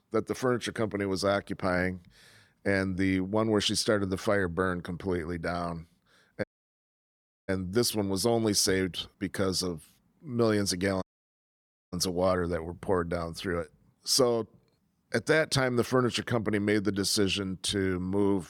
that the furniture company was occupying, and the one where she started the fire burned completely down. And this one was only saved because of millions of gallons of water that were poured down through it. So, at that time, the furniture company made the decision to move